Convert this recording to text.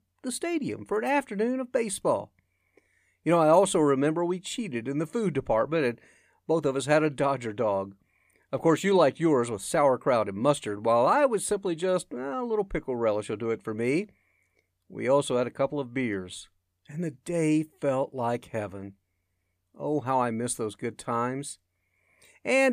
the stadium for an afternoon of baseball. You know, I also remember we cheated in the food department, and both of us had a Dodger dog. Of course, you liked yours with sauerkraut and mustard, while I was simply just, ah, a little pickle relish will do it for me. We also had a couple of beers, and the day felt like heaven. Oh, how I miss those good times.